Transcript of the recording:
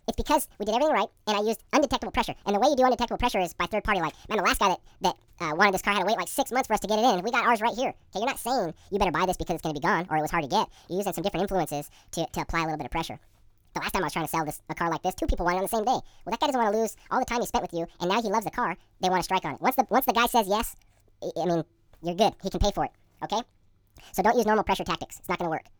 It's because we did everything right, and I used. Undetectable pressure, and the way you do undetectable pressure is by third party. Like, man, the last guy that that uh, wanted this car had to wait like six months for us to get it in, and we got ours right here. Okay, you're not saying you better buy this because it's going to be gone or it was hard to get. You're using some different influences to to apply a little bit of pressure. The last time I was trying to sell this a car like this, two people wanted on the same day. Well, that guy doesn't want to lose all the time he spent with you, and now he loves the car they want to strike on it once the once the guy says yes i mean you're good he can pay for it okay so don't use normal pressure tactics it's not going to work